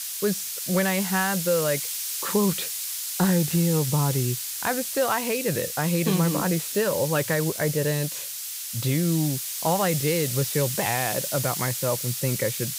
was when I had the like, quote, ideal body. I was still I hated it. I hated mm-hmm. my body still. Like I, I didn't do All I did was feel bad about myself and think I should